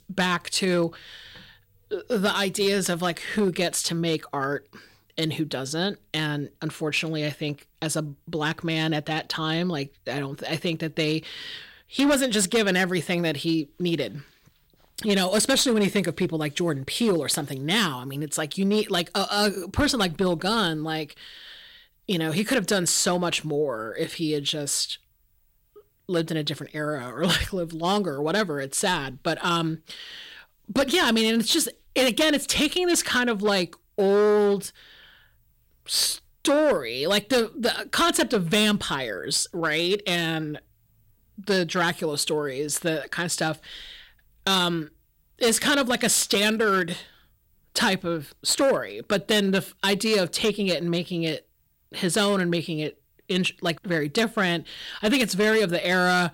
back to the ideas of like who gets to make art and who doesn't. And unfortunately, I think as a black man at that time, like I don't I think that they, he wasn't just given everything that he needed. You know, especially when you think of people like Jordan Peele or something. Now, I mean, it's like you need like a, a person like Bill Gunn. Like, you know, he could have done so much more if he had just lived in a different era or like lived longer or whatever. It's sad, but um, but yeah, I mean, and it's just and again, it's taking this kind of like old story, like the the concept of vampires, right, and the Dracula stories, the kind of stuff. Um is kind of like a standard type of story, but then the f- idea of taking it and making it his own and making it in- like very different, I think it's very of the era.